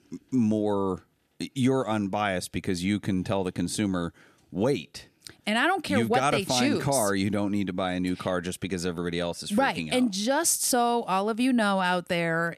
more, you're unbiased because you can tell the consumer, wait. And I don't care you've what got they to find choose. you a car, you don't need to buy a new car just because everybody else is right. freaking and out. And just so all of you know out there